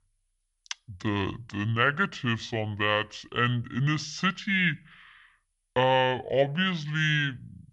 the, the negatives on that. And in a city, uh, obviously